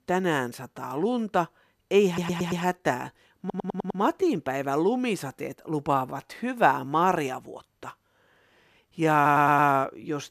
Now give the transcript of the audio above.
tänään sataa lunta, ei hätää. Matinpäivän lumisateet lupaavat hyvää marjavuotta. Ja jos